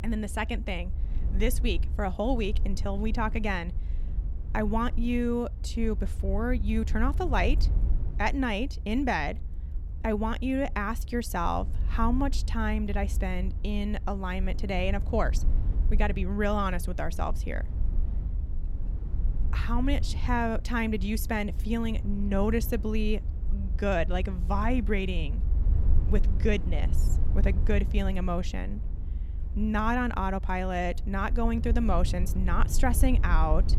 And then the second thing this week, for a whole week until we talk again, I want you to, before you turn off the light at night in bed, I want you to ask yourself, how much time did I spend in alignment today? And of course, we got to be real honest with ourselves here. How much have, time did you spend feeling noticeably good, like vibrating with goodness, with a good feeling emotion? Not on autopilot, not going through the motions, not stressing out,